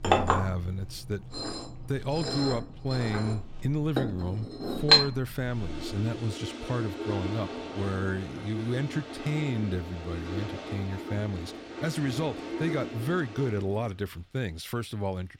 they all have and it's that they all grew up playing in the living room for their families and that was just part of growing up where you entertained everybody you entertain your families as a result they got very good at a lot of different things first of all